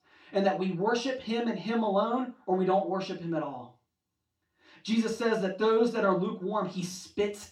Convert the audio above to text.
and that we worship him and him alone or we don't worship him at all jesus says that those that are lukewarm he spits